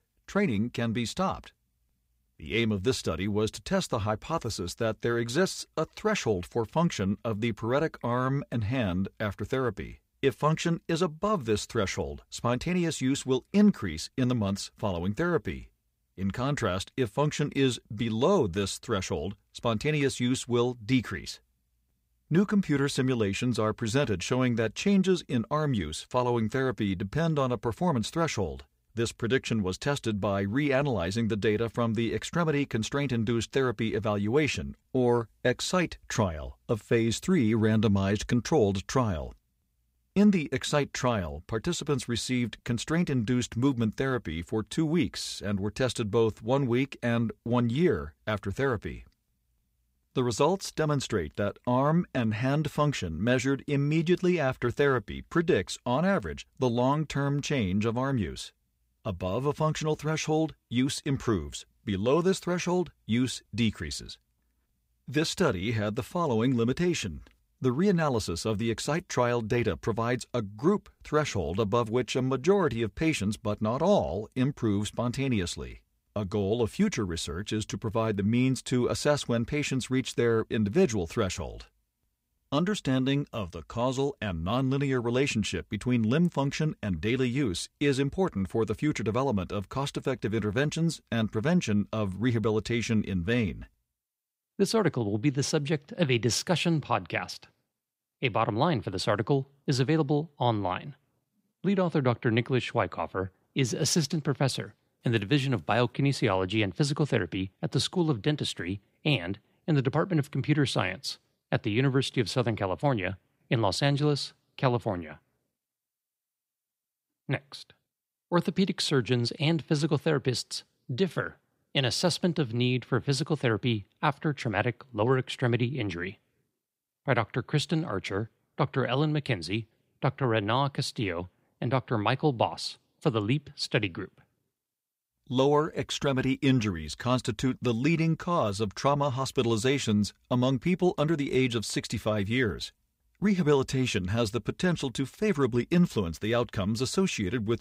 training can be stopped. The aim of this study was to test the hypothesis that there exists a threshold for function of the paretic arm and hand after therapy. If function is above this threshold, spontaneous use will increase in the months following therapy. In contrast, if function is below this threshold, spontaneous use will decrease. New computer simulations are presented showing that changes in arm use following therapy depend on a performance threshold this prediction was tested by reanalyzing the data from the extremity constraint-induced therapy evaluation, or excite trial, of phase 3 randomized controlled trial. in the excite trial, participants received constraint-induced movement therapy for two weeks and were tested both one week and one year after therapy. the results demonstrate that arm and hand function measured immediately after therapy predicts, on average, the long-term change of arm use. Above a functional threshold, use improves. Below this threshold, use decreases. This study had the following limitation. The reanalysis of the Excite trial data provides a group threshold above which a majority of patients, but not all, improve spontaneously. A goal of future research is to provide the means to assess when patients reach their individual threshold understanding of the causal and nonlinear relationship between limb function and daily use is important for the future development of cost-effective interventions and prevention of rehabilitation in vain this article will be the subject of a discussion podcast a bottom line for this article is available online lead author dr nicholas schweikoffer is assistant professor in the division of biokinesiology and physical therapy at the school of dentistry and in the department of computer science at the University of Southern California in Los Angeles, California. Next, orthopedic surgeons and physical therapists differ in assessment of need for physical therapy after traumatic lower extremity injury by Dr. Kristen Archer, Dr. Ellen McKenzie, Dr. Rena Castillo, and Dr. Michael Boss for the LEAP study group. Lower extremity injuries constitute the leading cause of trauma hospitalizations among people under the age of 65 years. Rehabilitation has the potential to favorably influence the outcomes associated